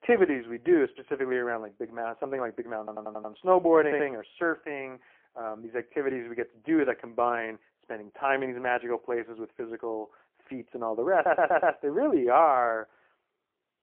we do, specifically around like Big Mountain, something like Big Mountain snowboarding or surfing, um, these activities we get to do that combine spending time in these magical places with physical feats and all the rest, they really are